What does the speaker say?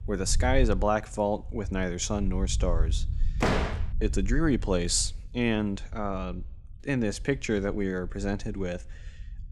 Where the sky is a black vault with neither sun nor stars. It's a dreary place, and uh, in this picture that we are presented with,